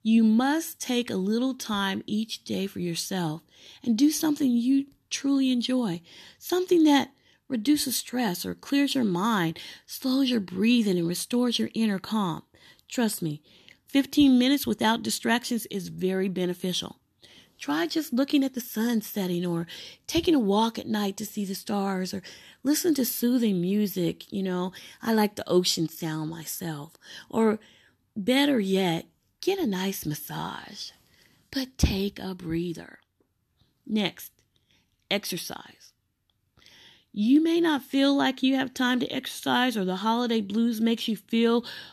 You must take a little time each day for yourself and do something you truly enjoy. Something that reduces stress or clears your mind, slows your breathing, and restores your inner calm. Trust me. 15 minutes without distractions is very beneficial. Try just looking at the sun setting or taking a walk at night to see the stars or listen to soothing music. You know, I like the ocean sound myself. Or better yet, get a nice massage, but take a breather. Next, exercise. You may not feel like you have time to exercise or the holiday blues makes you feel